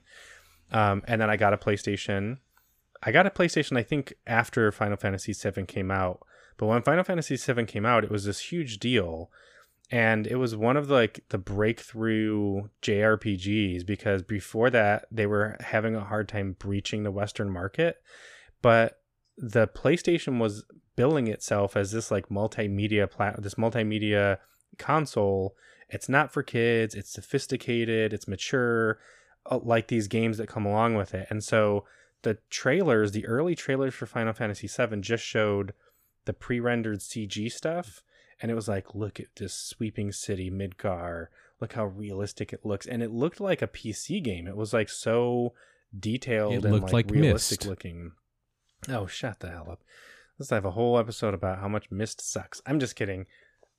um, and then i got a playstation i got a playstation i think after final fantasy 7 came out but when final fantasy 7 came out it was this huge deal and it was one of the, like the breakthrough jrpgs because before that they were having a hard time breaching the western market but the playstation was Billing itself as this like multimedia plat, this multimedia console. It's not for kids. It's sophisticated. It's mature, uh, like these games that come along with it. And so the trailers, the early trailers for Final Fantasy VII, just showed the pre-rendered CG stuff. And it was like, look at this sweeping city Midgar. Look how realistic it looks. And it looked like a PC game. It was like so detailed it and looked like, like realistic Mist. looking. Oh, shut the hell up. I have a whole episode about how much mist sucks I'm just kidding